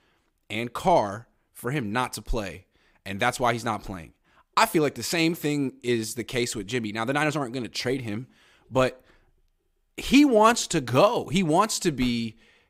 and Carr for him not to play. And that's why he's not playing. I feel like the same thing is the case with Jimmy. Now, the Niners aren't going to trade him, but he wants to go. He wants to be